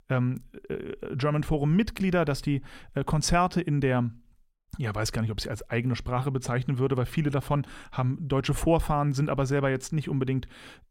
German Forum-Mitglieder, dass die äh, Konzerte in der, ja, weiß gar nicht, ob ich sie als eigene Sprache bezeichnen würde, weil viele davon haben deutsche Vorfahren, sind aber selber jetzt nicht unbedingt